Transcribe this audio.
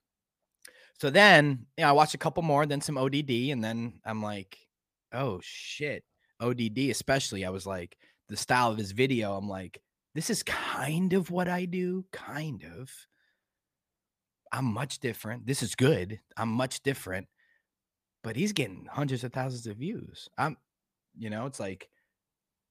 So then you know, I watched a couple more, then some ODD, and then I'm like, oh shit, ODD, especially. I was like, the style of his video, I'm like, this is kind of what I do. Kind of. I'm much different. This is good. I'm much different, but he's getting hundreds of thousands of views. I'm, you know, it's like,